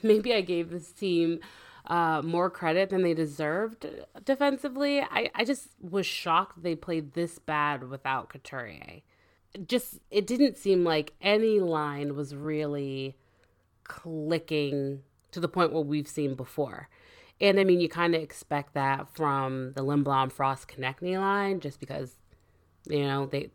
maybe I gave this team. Uh, more credit than they deserved defensively. I I just was shocked they played this bad without Couturier. Just it didn't seem like any line was really clicking to the point where we've seen before, and I mean you kind of expect that from the Limblom Frost Konechny line just because you know they